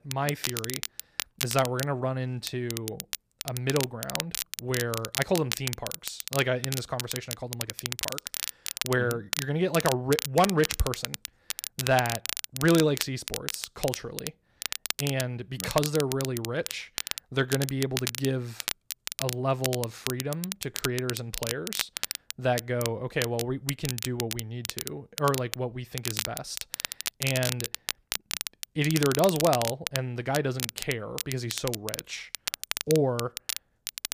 my theory is that we're gonna run into a middle ground where i call them theme parks like I, in this conversation i call them like a theme park where mm-hmm. you're gonna get like a ri- one rich person that really likes esports culturally and because mm-hmm. they're really rich they're gonna be able to give a level of freedom to creators and players that go okay well we, we can do what we need to or like what we think is best and it either does well, and the guy doesn't care because he's so rich, or